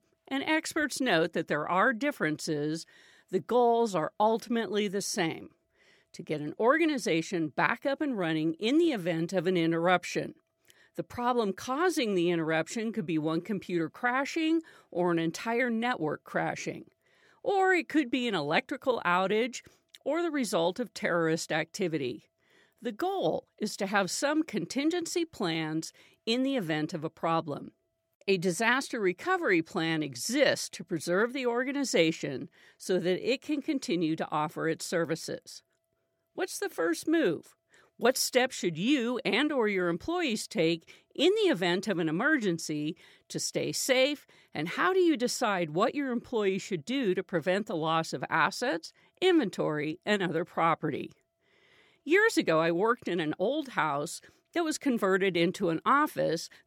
and experts note that there are differences, the goals are ultimately the same. To get an organization back up and running in the event of an interruption. The problem causing the interruption could be one computer crashing or an entire network crashing, or it could be an electrical outage or the result of terrorist activity. The goal is to have some contingency plans in the event of a problem. A disaster recovery plan exists to preserve the organization so that it can continue to offer its services. What's the first move? What steps should you and or your employees take in the event of an emergency to stay safe, and how do you decide what your employees should do to prevent the loss of assets, inventory, and other property? Years ago I worked in an old house that was converted into an office